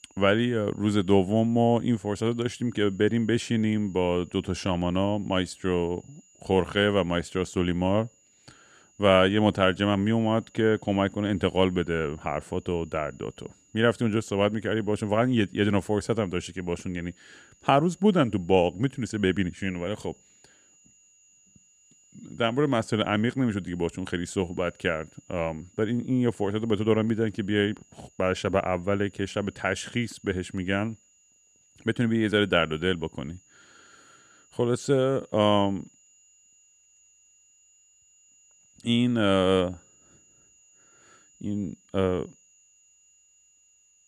ولی روز دوم ما این فرصت رو داشتیم که بریم بشینیم با دوتا شامانا مایسترو خورخه و مایسترو سولیمار و یه مترجم هم می اومد که کمک کنه انتقال بده حرفات و درداتو می رفتیم اونجا صحبت می باهاشون واقعا فقط یه دینا فرصت هم داشته که باشون یعنی هر روز بودن تو باغ می ولی خب در مورد مسئله عمیق نمیشد دیگه باشون خیلی صحبت کرد در این این یه فرصت رو به تو دارم میدن که بیای برای شب اوله که شب تشخیص بهش میگن بتونی بیای یه ذره درد و دل بکنی خلاصه این آم. این